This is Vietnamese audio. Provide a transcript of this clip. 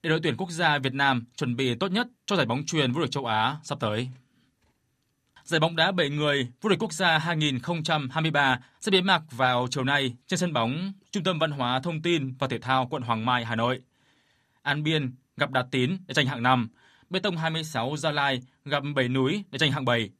để đội tuyển quốc gia Việt Nam chuẩn bị tốt nhất cho giải bóng truyền vô địch châu Á sắp tới. Giải bóng đá 7 người vô địch quốc gia 2023 sẽ bế mạc vào chiều nay trên sân bóng Trung tâm Văn hóa Thông tin và Thể thao quận Hoàng Mai, Hà Nội. An Biên gặp Đạt Tín để tranh hạng năm. Với tổng 26 gia lai gặp bảy núi để tranh hạng bảy,